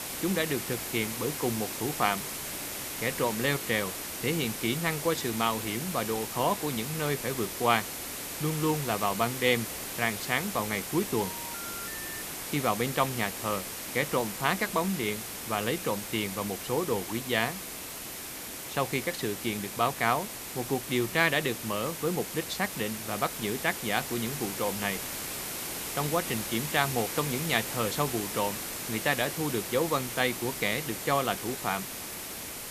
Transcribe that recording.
chúng đã được thực hiện bởi cùng một thủ phạm. Kẻ trộm leo trèo, thể hiện kỹ năng qua sự mạo hiểm và độ khó của những nơi phải vượt qua, luôn luôn là vào ban đêm, rạng sáng vào ngày cuối tuần. Khi vào bên trong nhà thờ, kẻ trộm phá các bóng điện và lấy trộm tiền và một số đồ quý giá. Sau khi các sự kiện được báo cáo, một cuộc điều tra đã được mở với mục đích xác định và bắt giữ tác giả của những vụ trộm này. Trong quá trình kiểm tra một trong những nhà thờ sau vụ trộm, người ta đã thu được dấu vân tay của kẻ được cho là thủ phạm.